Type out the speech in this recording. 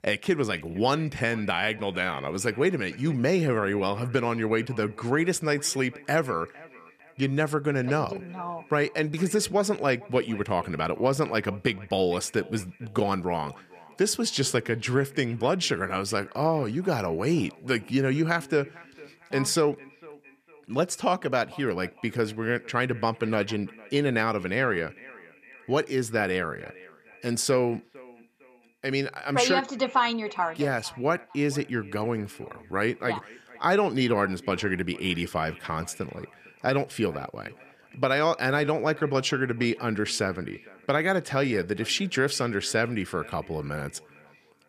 A kid was like 110 diagonal down. I was like, Wait a minute, you may very well have been on your way to the greatest night's sleep ever. You're never gonna know, know. right? And because this wasn't like what you were talking about, it wasn't like a big bolus that was gone wrong. This was just like a drifting blood sugar. And I was like, Oh, you gotta wait, like you know, you have to. And so, let's talk about here, like because we're trying to bump a nudge in, in and out of an area, what is that area? And so. I mean, I'm right, sure you have to define your target. Yes. What is it you're going for? Right. Like yeah. I don't need Arden's blood sugar to be 85 constantly. I don't feel that way, but I, and I don't like her blood sugar to be under 70, but I got to tell you that if she drifts under 70 for a couple of minutes,